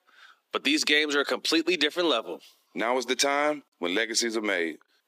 but these games are a completely different level. Now is the time when legacies are made.